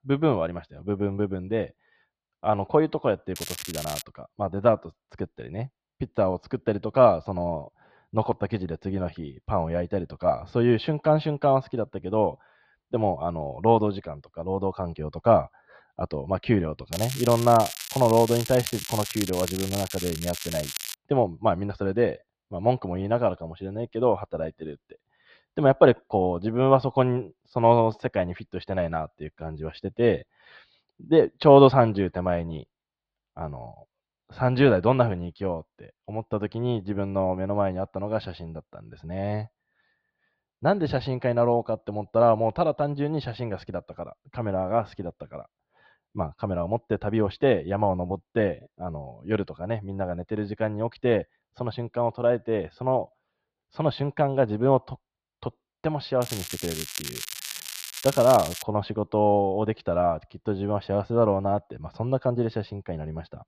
部分はありましたよ部分部分であのこういうとこやってること好きだなとかまあデザート作ったりねピッツァを作ったりとかその残った生地で次の日パンを焼いたりとかそういう瞬間瞬間は好きだったけどでも、あの労働時間とか、労働環境とか、あと、まあ、給料とかね、いろんな、この労働に対して、この給料は自分の中で見合ってない。でも、まあ、みんなそれで、まあ、文句も言いながらかもしれないけど、働いてるって。でも、やっぱり、こう、自分はそこに、その世界にフィットしてないなっていう感じはしてて、で、ちょうど30手前に、あの、30代どんなふうに生きようって思った時に、自分の目の前にあったのが写真だったんですね。なんで写真家になろうかって思ったらもうただ単純に写真が好きだったからカメラが好きだったから、まあ、カメラを持って旅をして山を登ってあの夜とかねみんなが寝てる時間に起きてその瞬間を捉えてそのその瞬間が自分をと,とっても幸せにしてくれるっていうだからこの仕事をできたらきっと自分は幸せだろうなって、まあ、そんな感じで写真家になりました